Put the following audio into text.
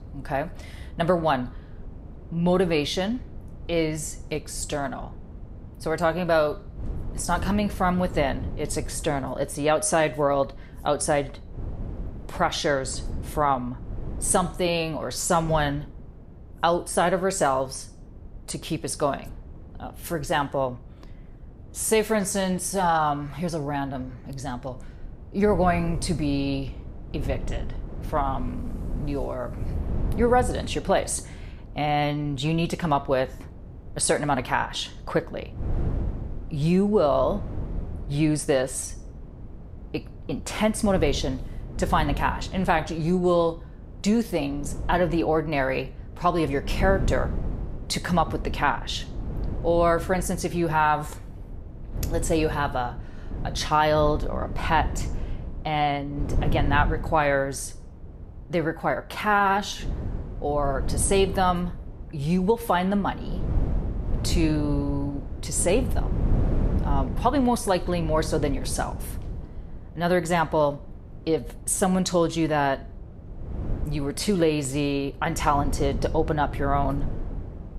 Okay. Number one, motivation is external. So we're talking about it's not coming from within, it's external. It's the outside world, outside pressures from something or someone outside of ourselves to keep us going. Uh, for example, Say, for instance, um, here's a random example. You're going to be evicted from your, your residence, your place, and you need to come up with a certain amount of cash quickly. You will use this intense motivation to find the cash. In fact, you will do things out of the ordinary, probably of your character, to come up with the cash. Or, for instance, if you have let's say you have a, a child or a pet and again that requires they require cash or to save them you will find the money to to save them um, probably most likely more so than yourself another example if someone told you that you were too lazy untalented to open up your own